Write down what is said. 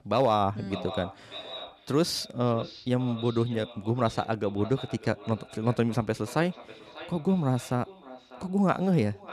bawah hmm. gitu kan. Terus uh, yang bodohnya gue merasa agak bodoh ketika nonton film sampai selesai kok gue merasa kok gue nggak ngeh ya uh,